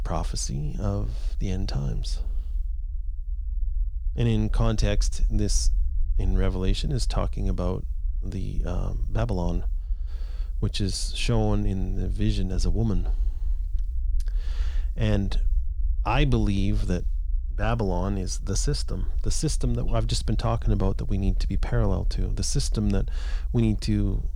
prophecy of the end times and in context this in revelation is talking about the um, babylon which is shown in the vision as a woman and i believe that babylon is the system the system that i've just been talking about that we need to be parallel to the system that we need to